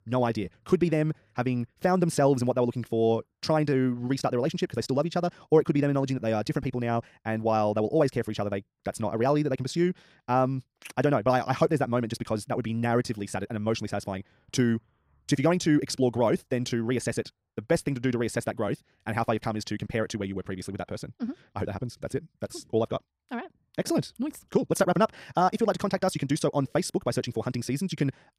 no idea. Could be them having found themselves and what they were looking for, trying to restart their relationship because they still love each other. Or it could be them acknowledging that they are different people now, and while they will always care for each other, they that's not a reality that they can pursue. Um, I don't know, but I I hope there's that moment just because that would be narratively sad sati- and emotionally satisfying to. So, If you're going to explore growth, then to reassess it, the best thing to do to reassess that growth and how far you've come is to compare it to where you were previously with that person. Mm-hmm. I hope that happens. That's it. That's cool. all I've got. All right. Excellent. Nice. Cool. Let's start wrapping up. Uh, if you would like to contact us, you can do so on Facebook by searching for Hunting Seasons. You can